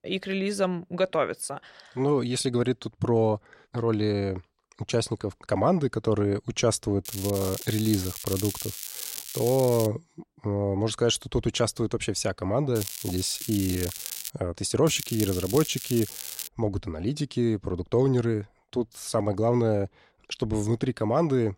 и к релизам готовятся. Ну, если говорить тут про роли участников команды, которые участвуют в релизах продуктов, то можно сказать, что тут участвует вообще вся команда. Здесь и тестировщики, и разработчики, могут аналитики, продуктовнеры. Тут самое главное чтобы внутри команды